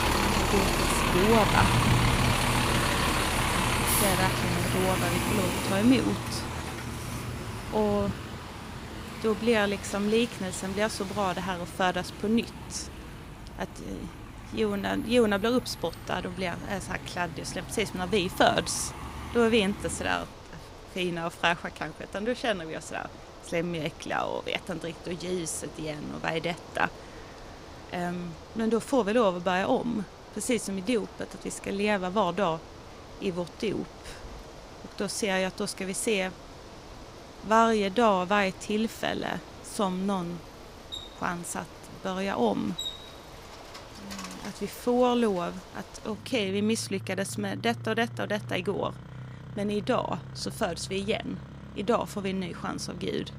Och dopets gåva. Att det är verkligen en gåva vi får lov att ta emot. Och då blir liksom, liknelsen blir så bra det här att födas på nytt. Att Jona, Jona blir uppspottad och blir så här kladdig och slöpp precis som när vi föds. Då är vi inte sådär fina och fräscha kanske, utan då känner vi oss sådär slämmiga och äckliga och vet och ljuset igen och vad är detta? Um, men då får vi lov att börja om. Precis som i dopet, att vi ska leva var dag i vårt dop. Och då ser jag att då ska vi se varje dag, varje tillfälle som någon chans att börja om. Att vi får lov, att okej, okay, vi misslyckades med detta och detta och detta igår, men idag så föds vi igen. Idag får vi en ny chans av Gud.